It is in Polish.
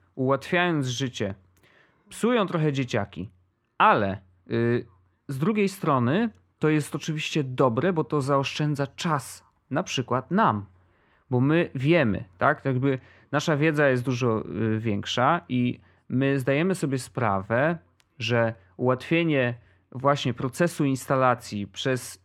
ułatwiając życie, psują trochę dzieciaki, ale y, z drugiej strony to jest oczywiście dobre, bo to zaoszczędza czas, na przykład nam, bo my wiemy, tak jakby nasza wiedza jest dużo większa i my zdajemy sobie sprawę, że ułatwienie, właśnie, procesu instalacji przez,